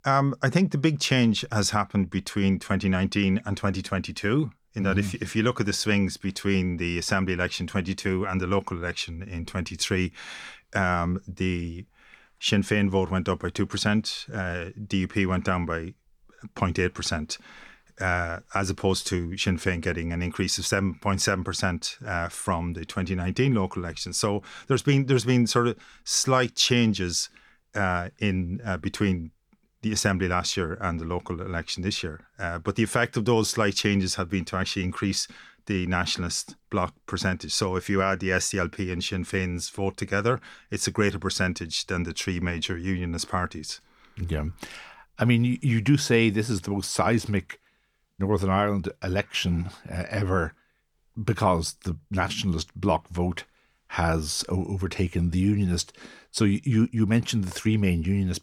Um, I think the big change has happened between 2019 and 2022, in that mm. if, you, if you look at the swings between the assembly election 22 and the local election in 23, um, the Sinn Féin vote went up by two percent, uh, DUP went down by 08 percent. Uh, as opposed to Sinn Féin getting an increase of seven point seven percent from the twenty nineteen local elections, so there's been there's been sort of slight changes uh, in uh, between the assembly last year and the local election this year. Uh, but the effect of those slight changes have been to actually increase the nationalist bloc percentage. So if you add the SDLP and Sinn Féin's vote together, it's a greater percentage than the three major unionist parties. Yeah, I mean you you do say this is the most seismic. Northern Ireland election uh, ever, because the nationalist bloc vote has o- overtaken the unionist. So you, you you mentioned the three main